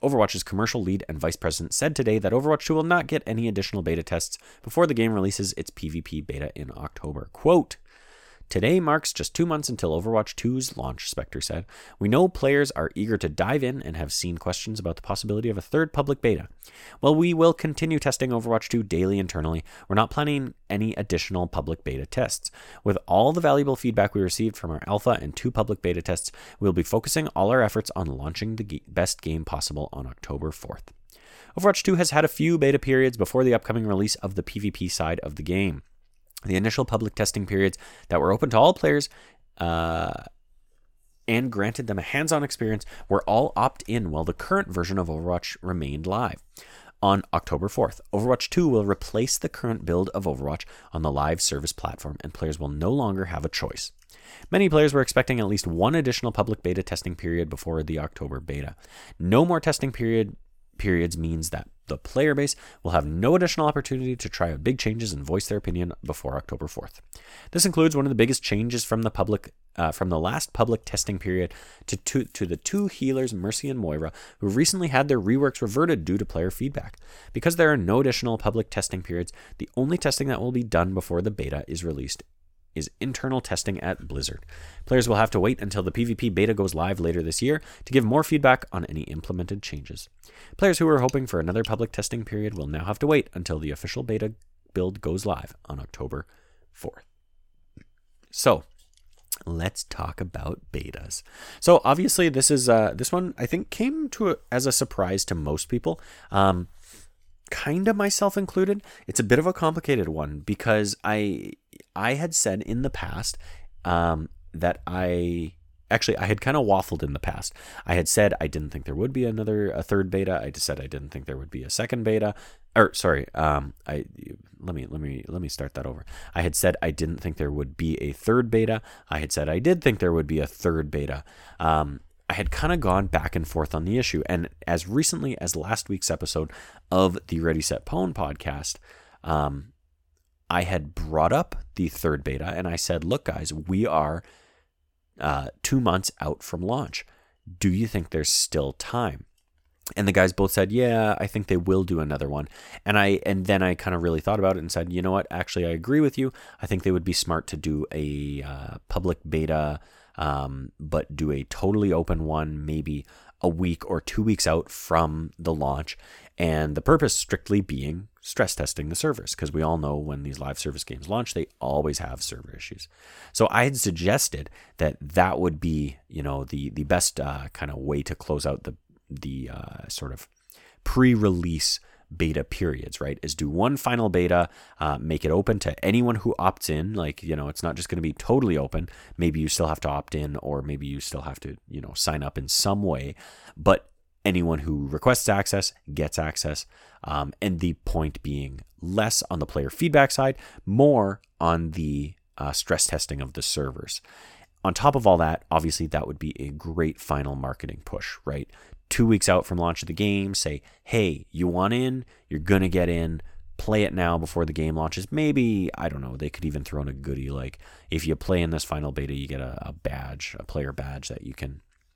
overwatch's commercial lead and vice president said today that overwatch 2 will not get any additional beta tests before the game releases its pvp beta in october quote Today marks just 2 months until Overwatch 2's launch, Specter said. We know players are eager to dive in and have seen questions about the possibility of a third public beta. Well, we will continue testing Overwatch 2 daily internally. We're not planning any additional public beta tests. With all the valuable feedback we received from our alpha and two public beta tests, we'll be focusing all our efforts on launching the best game possible on October 4th. Overwatch 2 has had a few beta periods before the upcoming release of the PVP side of the game the initial public testing periods that were open to all players uh, and granted them a hands-on experience were all opt-in while the current version of overwatch remained live on october 4th overwatch 2 will replace the current build of overwatch on the live service platform and players will no longer have a choice many players were expecting at least one additional public beta testing period before the october beta no more testing period Periods means that the player base will have no additional opportunity to try out big changes and voice their opinion before October 4th. This includes one of the biggest changes from the public, uh, from the last public testing period, to two, to the two healers, Mercy and Moira, who recently had their reworks reverted due to player feedback. Because there are no additional public testing periods, the only testing that will be done before the beta is released is internal testing at blizzard players will have to wait until the pvp beta goes live later this year to give more feedback on any implemented changes players who are hoping for another public testing period will now have to wait until the official beta build goes live on october 4th so let's talk about betas so obviously this is uh, this one i think came to a, as a surprise to most people um, kind of myself included it's a bit of a complicated one because i I had said in the past, um, that I actually I had kind of waffled in the past. I had said I didn't think there would be another a third beta. I just said I didn't think there would be a second beta. Or sorry. Um, I let me let me let me start that over. I had said I didn't think there would be a third beta. I had said I did think there would be a third beta. Um, I had kind of gone back and forth on the issue. And as recently as last week's episode of the Ready Set Pwn podcast, um I had brought up the third beta and I said, look guys, we are uh, two months out from launch. Do you think there's still time? And the guys both said, yeah, I think they will do another one. And I and then I kind of really thought about it and said, you know what, actually, I agree with you. I think they would be smart to do a uh, public beta, um, but do a totally open one, maybe a week or two weeks out from the launch. And the purpose strictly being, stress testing the servers because we all know when these live service games launch they always have server issues so i had suggested that that would be you know the the best uh kind of way to close out the the uh sort of pre-release beta periods right is do one final beta uh, make it open to anyone who opts in like you know it's not just gonna be totally open maybe you still have to opt in or maybe you still have to you know sign up in some way but Anyone who requests access gets access. Um, and the point being less on the player feedback side, more on the uh, stress testing of the servers. On top of all that, obviously, that would be a great final marketing push, right? Two weeks out from launch of the game, say, hey, you want in, you're going to get in, play it now before the game launches. Maybe, I don't know, they could even throw in a goodie like, if you play in this final beta, you get a, a badge, a player badge that you can